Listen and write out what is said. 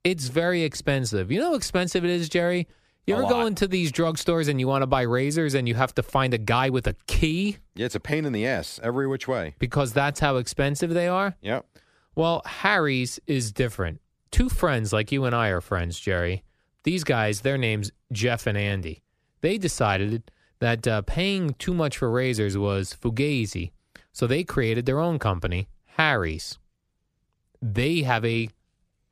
it's very expensive you know how expensive it is jerry you ever go into these drugstores and you want to buy razors and you have to find a guy with a key yeah it's a pain in the ass every which way because that's how expensive they are yep well harry's is different two friends like you and i are friends jerry these guys their names jeff and andy they decided that uh, paying too much for razors was fugazi so they created their own company harry's they have a